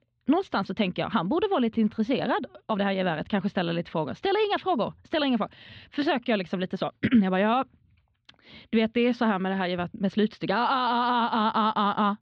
Någonstans så tänker jag han borde vara lite intresserad av det här geväret. Kanske ställa lite frågor. Ställa inga frågor. ställa inga frågor. Försöker jag liksom lite så. Jag bara, ja. Du vet det är så här med det här geväret med slutstycke ah, ah, ah, ah, ah,